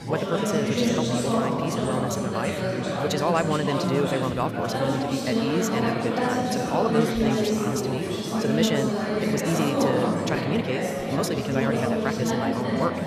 what the purpose is which is to help people find peace and wellness in their life which is all i wanted them to do if they were on the golf course i wanted them to be at ease and have a good time and so all of those things are synonymous to me so the mission was easy to try to communicate mostly because i already had that practice in my own work